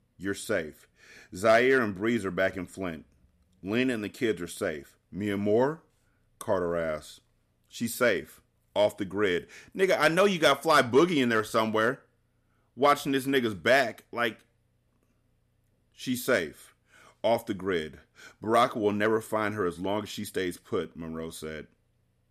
You're safe. Zaire and Breezer are back in Flint. Lynn and the kids are safe. Me and Moore? Carter asked. She's safe. Off the grid. Nigga, I know you got Fly Boogie in there somewhere. Watching this nigga's back, like... She's safe. Off the grid. Barack will never find her as long as she stays put, Monroe said.